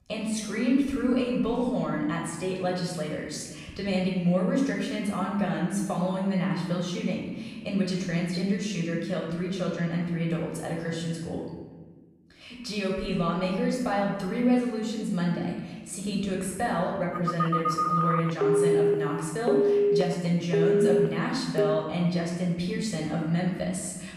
and screamed through a bullhorn at state legislators, demanding more restrictions on guns following the Nashville shooting, in which a transgender shooter killed three children and three adults at a Christian school. GOP lawmakers filed three resolutions Monday seeking to expel Representatives Gloria Johnson of Knoxville, Justin Jones of Nashville, and Justin Pearson of Memphis